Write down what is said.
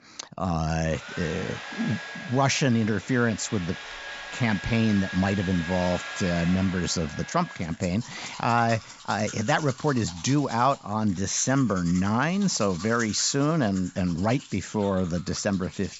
uh, uh, Russian interference with the. Campaign that might have involved uh, members of the Trump campaign. Uh, uh, that report is due out on December 9, so very soon and, and right before the December